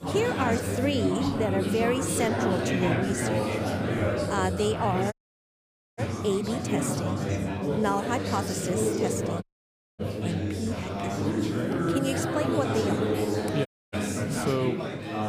here are three that are very central to your research uh, they are ab testing null hypothesis testing and p hacking can you explain what they are yes so